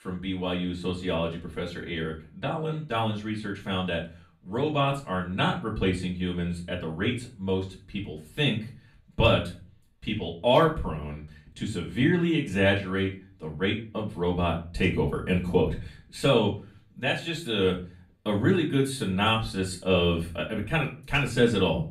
from BYU sociology professor Eric Dahlin. Dahlin's research found that. Robots are not replacing humans at the rates most people think, but people are prone to severely exaggerate the rate of robot takeover end quote so that's just a a really good synopsis of it kind of kind of says it all